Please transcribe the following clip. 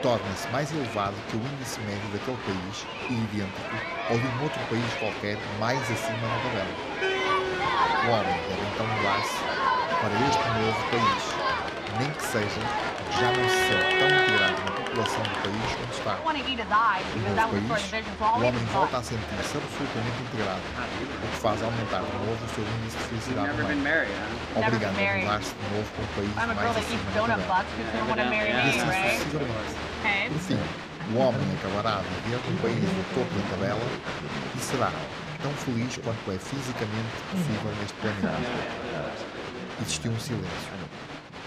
mais elevado que o índice médio daquele país e idêntico ao de um outro país qualquer mais acima na tabela. O homem deve então mudar-se para este novo país. Nem que seja porque já não se sente tão integrado na população do país onde está. No novo país, o homem volta a sentir-se absolutamente integrado, o que faz aumentar de novo o seu índice de felicidade humano obrigando-o a mudar-se de novo para um país mais acima na tabela. E assim sucessivamente. Por fim, o homem acabará a viver no país ao topo da tabela e será tão feliz quanto é fisicamente possível neste planeta. Existiu um silêncio.